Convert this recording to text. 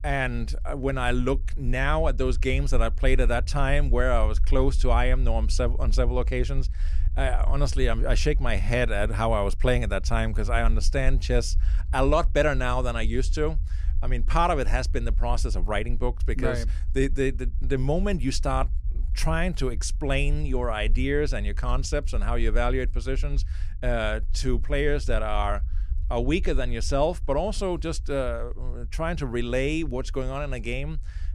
and when I look now at those games that I played at that time, where I was close to IM norm sev- on several occasions, uh, honestly, I'm, I shake my head at how I was playing at that time because I understand chess a lot better now than I used to. I mean, part of it has been the process of writing books because right. the, the, the, the moment you start trying to explain your ideas and your concepts and how you evaluate positions uh, to players that are. Are weaker than yourself, but also just uh, trying to relay what's going on in, game, uh,